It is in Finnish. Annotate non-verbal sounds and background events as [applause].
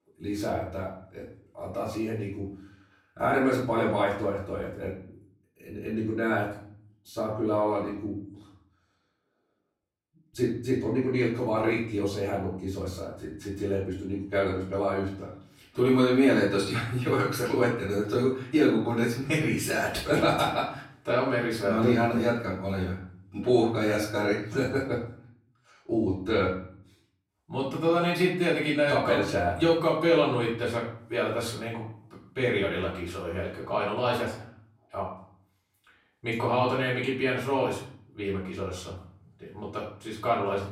lisä, että, että antaa siihen niin kuin äärimmäisen paljon vaihtoehtoja, että, en, niin kuin näe, että saa kyllä olla niin kuin, sit, sit, on niin kuin nilkka vaan rikki, jos ei hän ole kisoissa, että sit, sit sille ei pysty niin ku, käytännössä pelaamaan yhtään. Tuli muuten mieleen tuosta Joa, kun sä että se on joku kunnes merisäätö. Tämä on merisäätö. No niin, anna, jatka, ole hyvä. Puuhka, Jaskari. [hum] <Uut, hum> ä... Mutta tota, niin sitten tietenkin nämä, jotka on, on pelannut itsensä vielä tässä niinku periodilla kisoihin, eli kainulaiset ja Mikko Hautaniemikin pienessä roolissa viime kisoissa, mutta siis kainulaiset